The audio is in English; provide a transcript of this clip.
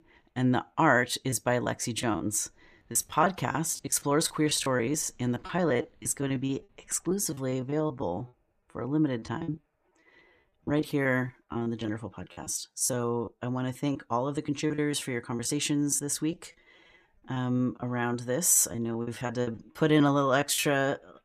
and the art is by Lexi Jones. This podcast explores queer stories, and the pilot is going to be exclusively available for a limited time right here on the genderful podcast so i want to thank all of the contributors for your conversations this week um, around this i know we've had to put in a little extra